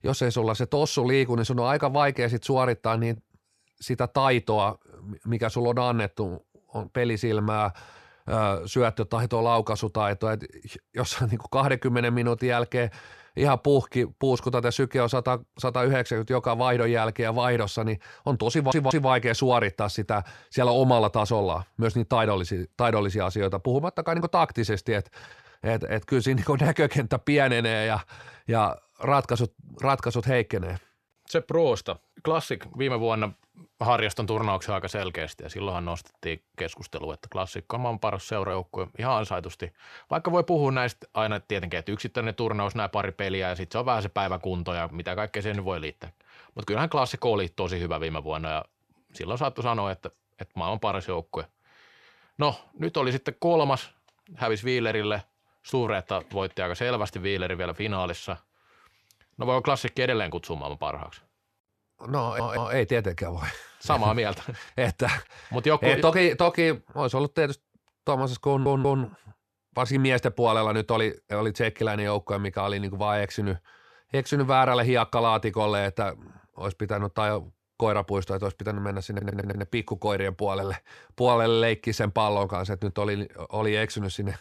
jos ei sulla se tossu liiku, niin sun on aika vaikea sit suorittaa niin sitä taitoa, mikä sulla on annettu, on pelisilmää, syöttötaito, laukasutaito, että jos niin kuin 20 minuutin jälkeen ihan puhki, puuskuta ja syke on 100, 190 joka vaihdon jälkeen ja vaihdossa, niin on tosi vaikea suorittaa sitä siellä omalla tasolla, myös niin taidollisia, taidollisia, asioita, puhumattakaan niin taktisesti, että, et, et kyllä siinä niin näkökenttä pienenee ja, ja ratkaisut, ratkaisut heikkenee se proosta. Klassik viime vuonna harjaston turnauksia aika selkeästi ja silloinhan nostettiin keskustelua, että klassikko on maailman paras seura- ja ihan ansaitusti. Vaikka voi puhua näistä aina että tietenkin, että yksittäinen turnaus, nämä pari peliä ja sitten se on vähän se päiväkunto ja mitä kaikkea siihen voi liittää. Mutta kyllähän klassikko oli tosi hyvä viime vuonna ja silloin saattoi sanoa, että, että maailman paras joukkue. No, nyt oli sitten kolmas, hävis Viilerille. suuretta voitti aika selvästi viileri vielä finaalissa – No voi olla klassikki edelleen kutsua parhaaksi? No ei tietenkään voi. Samaa mieltä. että, Mut joku, ei, toki, toki, olisi ollut tietysti Tomas, kun varsinkin miesten puolella nyt oli, oli tsekkiläinen joukko, mikä oli niin vain eksynyt, väärälle hiakkalaatikolle, että olisi pitänyt tai koirapuistoa, että olisi pitänyt mennä sinne pikkukoirien puolelle, puolelle sen pallon kanssa, että nyt oli, oli eksynyt sinne